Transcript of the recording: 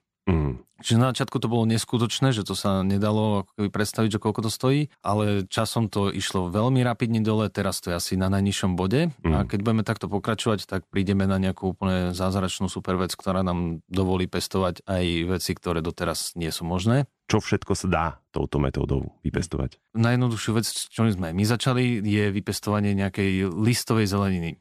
Uh-huh. Čiže na začiatku to bolo neskutočné, že to sa nedalo predstaviť, že koľko to stojí, ale časom to išlo veľmi rapidne dole, teraz to je asi na najnižšom bode uh-huh. a keď budeme takto pokračovať, tak prídeme na nejakú úplne zázračnú super vec, ktorá nám dovolí pestovať aj veci, ktoré doteraz nie sú možné čo všetko sa dá touto metódou vypestovať? Najjednoduchšiu vec, čo sme my začali, je vypestovanie nejakej listovej zeleniny.